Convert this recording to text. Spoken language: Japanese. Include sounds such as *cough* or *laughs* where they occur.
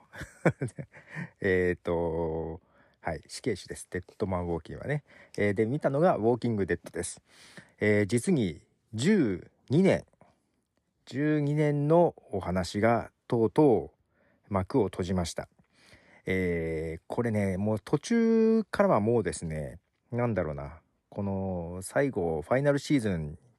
*laughs* えっとーはい。死刑史です。デッドマンウォーキングはね、えー。で、見たのが、ウォーキングデッドです。えー、実に、12年。12年のお話が、とうとう、幕を閉じました。えー、これね、もう途中からはもうですね、なんだろうな、この、最後、ファイナルシーズン